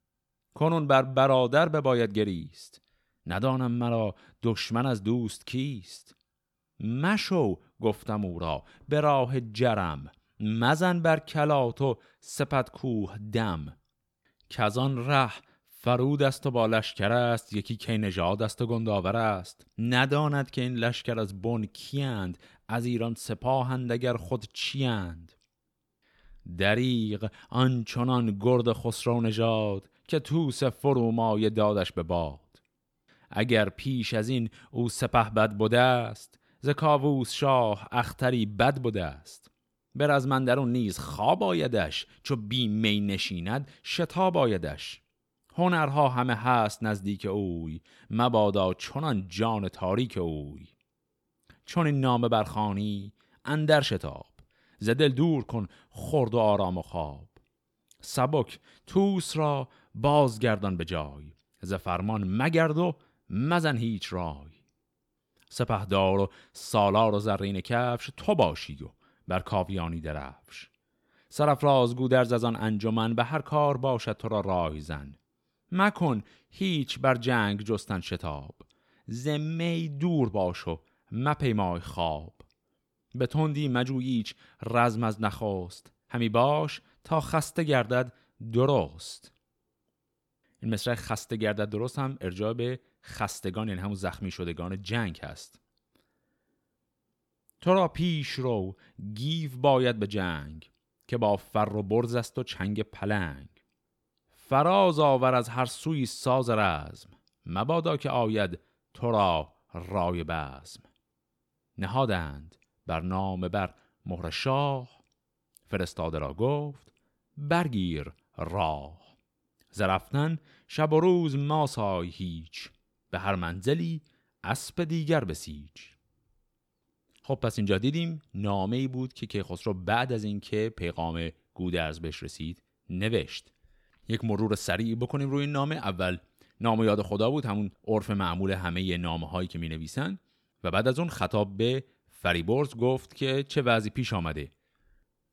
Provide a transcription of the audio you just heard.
کنون بر برادر به باید گریست ندانم مرا دشمن از دوست کیست مشو گفتم او را به راه جرم مزن بر کلات و سپت کوه دم کزان ره فرود است و با لشکر است یکی که نژاد است و گنداور است نداند که این لشکر از بون از ایران سپاهند اگر خود چیند دریغ آنچنان گرد خسرو نژاد که تو سفر و دادش به باد اگر پیش از این او سپه بد بوده است ز شاه اختری بد بوده است بر از من درون نیز خواب آیدش چو بی می نشیند شتاب آیدش هنرها همه هست نزدیک اوی مبادا چنان جان تاریک اوی چون این نامه برخانی اندر شتاب دل دور کن خرد و آرام و خواب سبک توس را بازگردان به جای ز فرمان مگرد و مزن هیچ رای سپهدار و سالار و زرین کفش تو باشی و بر کاویانی درفش سرفراز گودرز از آن انجمن به هر کار باشد تو را رای زن. مکن هیچ بر جنگ جستن شتاب زمه دور باش و مپیمای خواب به تندی مجوییچ رزم از نخواست همی باش تا خسته گردد درست این مثل خسته گردد درست هم ارجاع به خستگان یعنی همون زخمی شدگان جنگ هست تو را پیش رو گیف باید به جنگ که با فر و برز است و چنگ پلنگ فراز آور از هر سوی ساز رزم مبادا که آید تو را رای بزم نهادند بر نام بر مهر شاه فرستاده را گفت برگیر راه زرفتن شب و روز ما هیچ به هر منزلی اسب دیگر بسیج خب پس اینجا دیدیم نامه ای بود که کیخسرو بعد از اینکه پیغام گودرز بهش رسید نوشت یک مرور سریع بکنیم روی این نامه اول نام و یاد خدا بود همون عرف معمول همه نامه هایی که می نویسن و بعد از اون خطاب به فریبورز گفت که چه وضعی پیش آمده